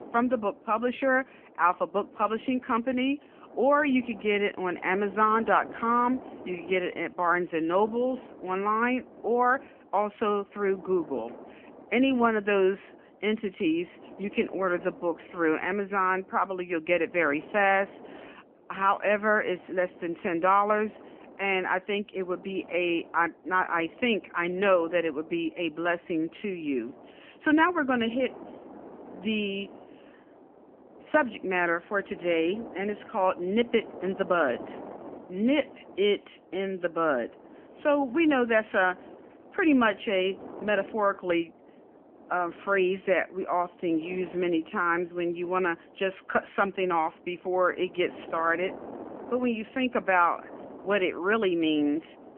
From the book publisher, Alpha Book Publishing Company, or you could get it on Amazon.com, you can get it at Barnes and Noble's online, or also through Google. Any one of those entities you can order the book through Amazon. Probably you'll get it very fast. However, it's less than ten dollars. And I think it would be a I'm not I think I know that it would be a blessing to you. So now we're gonna hit the subject matter for today and it's called nip it in the bud nip it in the bud so we know that's a pretty much a metaphorically uh, phrase that we often use many times when you want to just cut something off before it gets started but when you think about what it really means